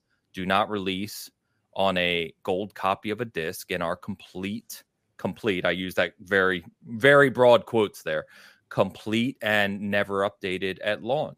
do not release on a gold copy of a disc and are complete, complete. I use that very, very broad quotes there, complete and never updated at